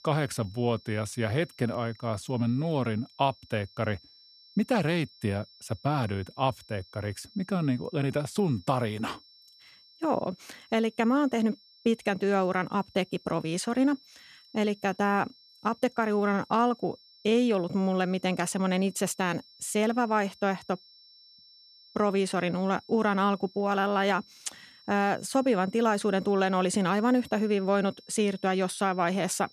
38-vuotias ja hetken aikaa Suomen nuorin apteekkari. Mitä reittiä sä päädyit apteekkariksi? Mikä on niin kuin, niitä sun tarina? Joo, eli mä oon tehnyt pitkän työuran apteekkiproviisorina. Eli tämä apteekkariuran alku ei ollut mulle mitenkään semmoinen itsestään selvä vaihtoehto proviisorin uran alkupuolella ja sopivan tilaisuuden tulleen olisin aivan yhtä hyvin voinut siirtyä jossain vaiheessa